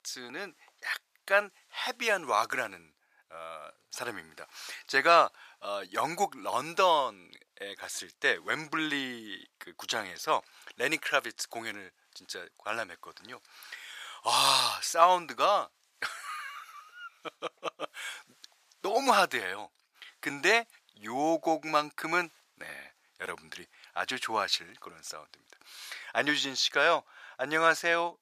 약간 헤비한 와그라는 어, 사람입니다. 제가 어, 영국 런던에 갔을 때웸블리 그 구장에서 레니 크라비츠 공연을 진짜 관람했거든요. 아 사운드가 너무 하드해요 근데 요 곡만큼은 네. 여러분들이 아주 좋아하실 그런 사운드입니다 안효진씨가요 안녕하세요